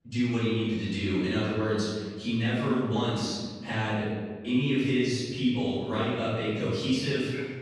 do what he needed to do in other words he never once had any of his people write up a cohesive